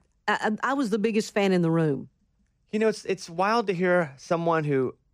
I, I was the biggest fan in the room. You know, it's, it's wild to hear someone who